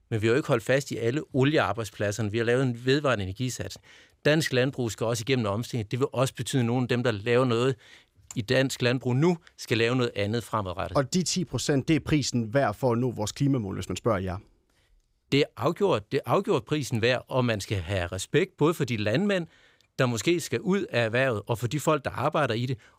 men vi har jo ikke holdt fast i alle oliearbejdspladserne. Vi har lavet en vedvarende energisats. Dansk landbrug skal også igennem en omstilling. Det vil også betyde, nogle dem, der laver noget i dansk landbrug nu skal lave noget andet fremadrettet. Og de 10%, det er prisen værd for at nå vores klimamål, hvis man spørger jer? Det er, afgjort, det er afgjort prisen værd, og man skal have respekt både for de landmænd, der måske skal ud af erhvervet, og for de folk, der arbejder i det.